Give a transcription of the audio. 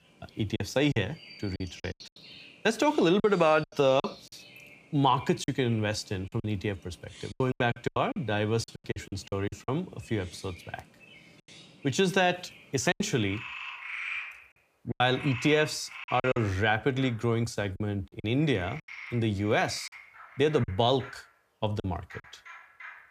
uh, etfs i here, to reiterate, let's talk a little bit about the markets you can invest in from an etf perspective, going back to our diversification story from a few episodes back, which is that essentially, while etfs are a rapidly growing segment in india, in the US, they're the bulk of the market.